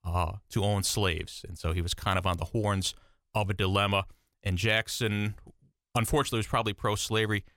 uh, to own slaves and so he was kind of on the horns of a dilemma and jackson Unfortunately, it was probably pro slavery.